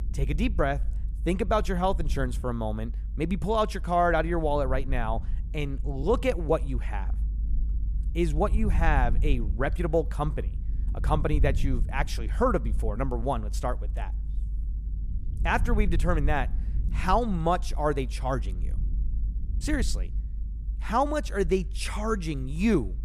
take a deep breath, think about your health insurance for a moment. Maybe pull out your card out of your wallet right now and look at what you have. Is what you have a reputable company? A company that you've actually heard of before? Number 1, let's start with that. After we've determined that, how much are they charging you? Seriously, how much are they charging you